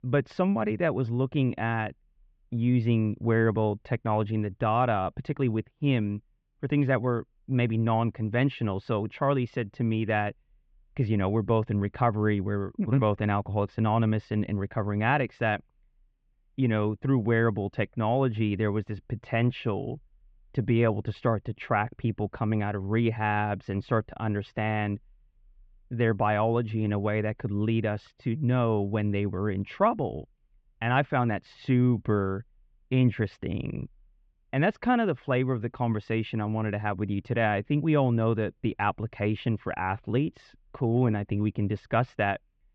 but somebody that was looking at using wearable technology in the data, particularly with him, for things that were maybe non-conventional. So Charlie said to me that. Because you know we're both in recovery, we're, we're both in Alcoholics Anonymous and, and recovering addicts. That you know through wearable technology, there was this potential to be able to start to track people coming out of rehabs and start to understand their biology in a way that could lead us to know when they were in trouble. And I found that super interesting. And that's kind of the flavor of the conversation I wanted to have with you today. I think we all know that the application for athletes, cool, and I think we can discuss that.